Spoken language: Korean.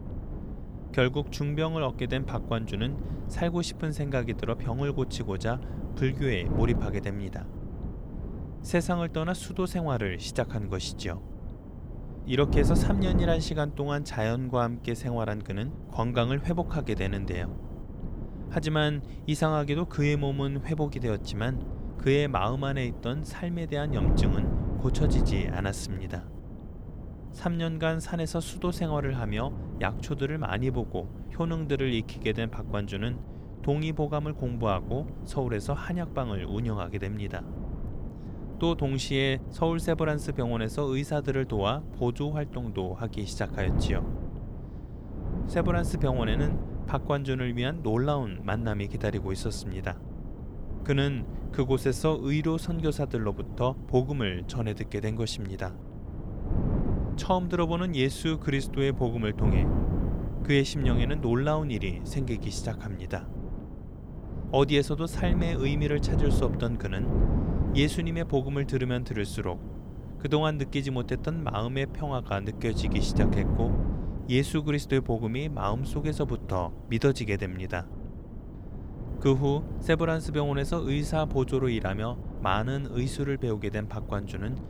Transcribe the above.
결국 중병을 얻게 된 박관주는 살고 싶은 생각이 들어 병을 고치고자 불교에 몰입하게 됩니다. 세상을 떠나 수도 생활을 시작한 것이죠. 이렇게 해서 3년이란 시간 동안 자연과 함께 생활한 그는 건강을 회복하게 되는데요. 하지만 이상하게도 그의 몸은 회복이 되었지만 그의 마음 안에 있던 삶에 대한 염증은 고쳐지지 않았습니다. 3년간 산에서 수도 생활을 하며 약초들을 많이 보고 효능들을 익히게 된 박관준은 동의보감을 공부하고 서울에서 한약방을 운영하게 됩니다. 또 동시에 서울 세브란스 병원에서 의사들을 도와 보조활동도 하기 시작하였지요. 세브란스 병원에는 박관준을 위한 놀라운 만남이 기다리고 있었습니다. 그는 그곳에서 의료 선교사들로부터 복음을 전해듣게 된 것입니다. 처음 들어보는 예수 그리스도의 복음을 통해 그의 심령에는 놀라운 일이 생기기 시작합니다. 어디에서도 삶의 의미를 찾을 수 없던 그는 예수님의 복음을 들으면 들을수록 그동안 느끼지 못했던 마음의 평화가 느껴지기 시작했고 예수 그리스도의 복음이 마음 속에서부터 믿어지게 됩니다. 그후 세브란스 병원에서 의사보조로 일하며 많은 의술을 배우게 된 박관주는